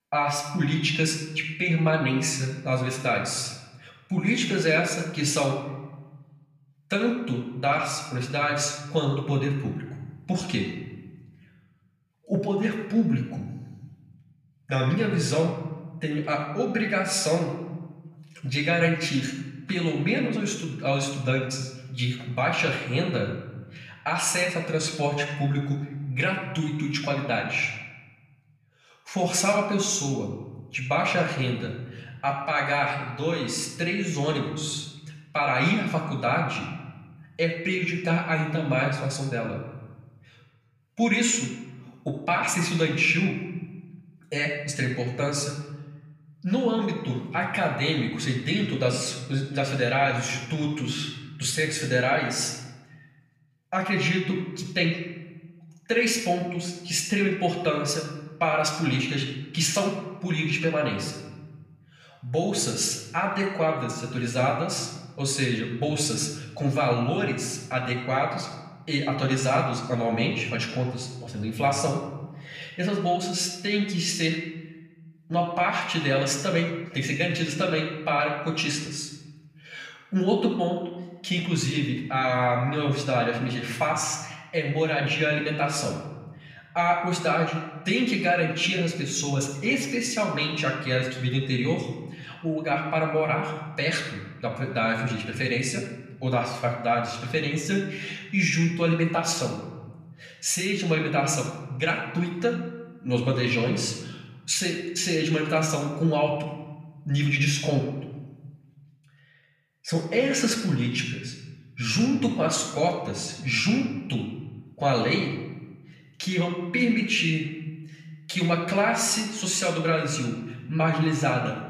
As políticas de permanência nas universidades. Políticas essas que são tanto das universidades quanto do poder público. Por quê? O poder público, na minha visão, tem a obrigação de garantir, pelo menos aos, estud- aos estudantes de baixa renda, acesso a transporte público gratuito de qualidade. Forçar uma pessoa de baixa renda a pagar dois, três ônibus para ir à faculdade é prejudicar ainda mais a situação dela. Por isso, o passe estudantil é de extrema importância. No âmbito acadêmico, sei, dentro das, das federais, dos institutos, dos centros federais, acredito que tem três pontos de extrema importância para as políticas que são políticas de permanência. Bolsas adequadas e atualizadas, ou seja, bolsas com valores adequados e atualizados anualmente, faz de contas, nós temos inflação, essas bolsas têm que ser uma parte delas também, tem que ser garantidas também, para cotistas. Um outro ponto que, inclusive, a minha universidade, a FMG, faz é moradia e alimentação. A universidade tem que garantir às pessoas... Especialmente aquelas que vêm do interior... Um lugar para morar... Perto da, da FG de preferência... Ou das faculdades de preferência... E junto à alimentação... Seja uma alimentação... Gratuita... Nos bandejões... Se, seja uma alimentação com alto... Nível de desconto... São essas políticas... Junto com as cotas... Junto com a lei... Que vão permitir... Que uma classe social do Brasil marginalizada